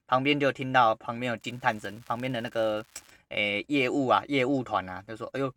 旁边就听到旁边有惊叹声，旁边的那个。哎、欸，业务啊，业务团啊，就说，哎呦